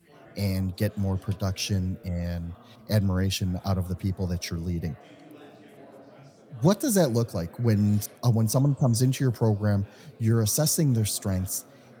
and get more production and admiration out of the people that you're leading. What does that look like when uh, when someone comes into your program? You're assessing their strengths,